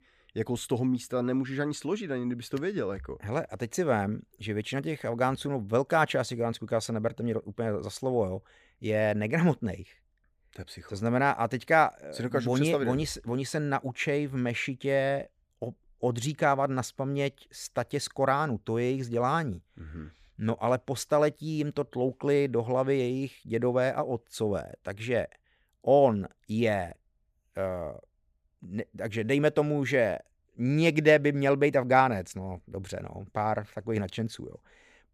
jako z toho místa nemůžeš ani složit, ani kdybys to věděl. jako. Hele, A teď si vím, že většina těch Afgánců, no, velká část Afgánců, která se neberte mě úplně za slovo, jo, je negramotných. To, je to znamená, a teďka oni, oni, se, oni se naučejí v mešitě o, odříkávat na spaměť statě z Koránu. To je jejich vzdělání. Mm-hmm. No ale po staletí jim to tloukly do hlavy jejich dědové a otcové. Takže on je uh, ne, takže dejme tomu, že někde by měl být Afgánec. No, dobře, no pár takových nadšenců. Jo.